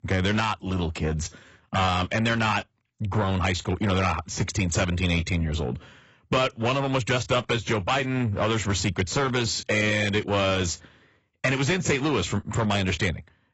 Okay. They're not little kids. Um, and they're not grown high school. You know, they're not 16, 17, 18 years old. But one of them was dressed up as Joe Biden. Others were Secret Service. And it was. And it was in St. Louis, from, from my understanding.